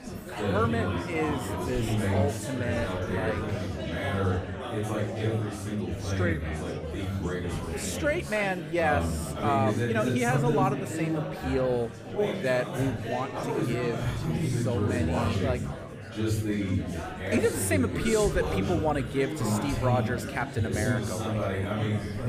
Kermit is this ultimate like straight man straight man yes um, you know he has a lot of the same appeal that we want to give to so many like he has the same appeal that people want to give to steve rogers captain america right now